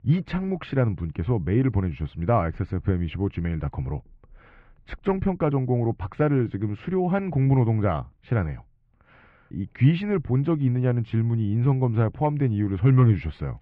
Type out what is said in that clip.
이창목 씨라는 분께서 메일을 보내주셨습니다. xsfm25gmail.com으로. 측정평가 전공으로 박사를 지금 수료한 공부 노동자, 실라네요이 귀신을 본 적이 있느냐는 질문이 인성검사에 포함된 이유를 설명해 주셨어요.